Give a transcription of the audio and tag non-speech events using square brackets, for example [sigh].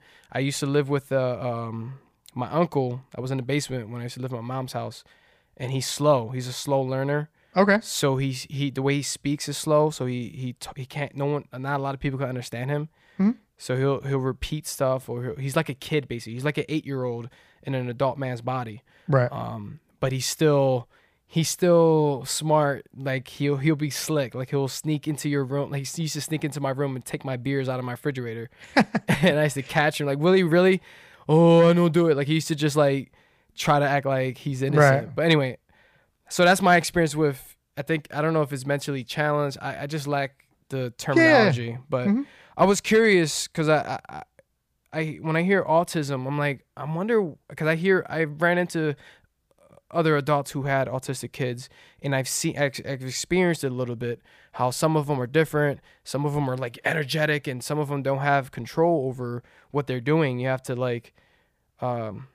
I used to live with uh, um, my uncle. I was in the basement when I used to live at my mom's house, and he's slow. He's a slow learner. Okay, so he's he the way he speaks is slow. So he he t- he can't. No one, not a lot of people can understand him. Mm-hmm. So he'll he'll repeat stuff, or he'll, he's like a kid, basically. He's like an eight-year-old in an adult man's body. Right. Um, but he's still. He's still smart. Like, he'll he'll be slick. Like, he'll sneak into your room. Like, he used to sneak into my room and take my beers out of my refrigerator. [laughs] and I used to catch him. Like, will he really? Oh, I don't do it. Like, he used to just, like, try to act like he's innocent. Right. But anyway, so that's my experience with. I think, I don't know if it's mentally challenged. I, I just lack the terminology. Yeah. But mm-hmm. I was curious because I, I, I when I hear autism, I'm like, I wonder, because I hear, I ran into. Other adults who had autistic kids, and i've seen have experienced it a little bit how some of them are different, some of them are like energetic, and some of them don't have control over what they're doing. You have to like um